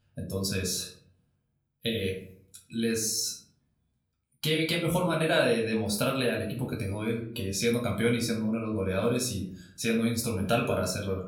entonces eh, les. ¿Qué, qué mejor manera de demostrarle al equipo que te jode que siendo campeón y siendo uno de los goleadores y siendo instrumental para ser